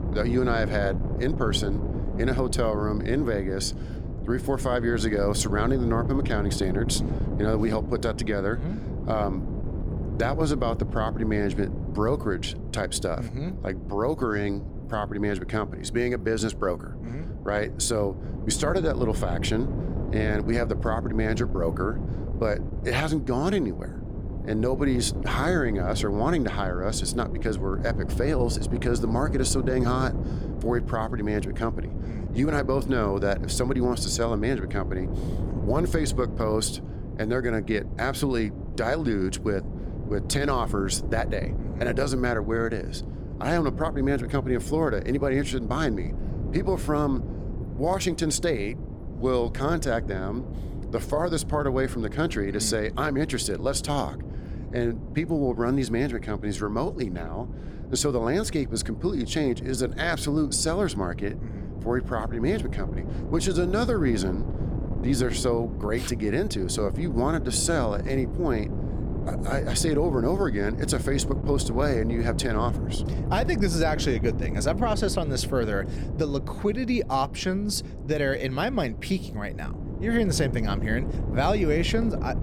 that you and I have had in person, in a hotel room in Vegas, three, four, five years ago, surrounding the Norpam accounting standards. Mm-hmm. You know, we helped put that together. Mm-hmm. Um, that was about the property management brokerage type stuff, mm-hmm. like brokering property management companies, being a business broker. Mm-hmm. Right. So we started that little faction and we have the property manager broker, but it hasn't gone anywhere. And nobody's hiring us or wanting to hire us. It's not because we're epic fails. It's because the market is so dang hot for a property management company. Mm-hmm. You and I both know that if somebody wants to sell a management company, one Facebook post and they're going to get absolutely dilute with with 10 offers that day. Mm-hmm. And it doesn't matter where it is. I own a property management company in Florida. Anybody interested in buying me? People from Washington State will contact them the farthest part away from the country mm-hmm. to say, I'm interested. Let's talk. And people will run these management companies remotely now. And so the landscape has completely changed. It is an absolute seller's market mm-hmm. for a property management company, which is another reason these are so great to get into. So if you wanted to sell at any point, I, I say it over and over again. It's a Facebook post away and you have 10 offers. I think this is actually a good thing. As I process on this further, the liquidity options that are in my mind peaking right now, you're hearing the same thing I'm hearing. Valuations,